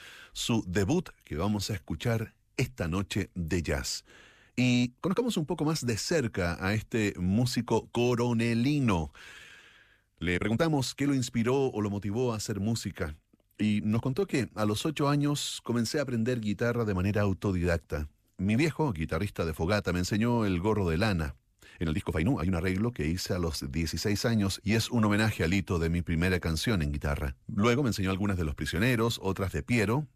su debut que vamos a escuchar esta noche de jazz. Y conozcamos un poco más de cerca a este músico coronelino. Le preguntamos qué lo inspiró o lo motivó a hacer música. Y nos contó que a los ocho años comencé a aprender guitarra de manera autodidacta. Mi viejo, guitarrista de fogata, me enseñó el gorro de lana. En el disco Fainú hay un arreglo que hice a los 16 años y es un homenaje al hito de mi primera canción en guitarra. Luego me enseñó algunas de los prisioneros, otras de Piero.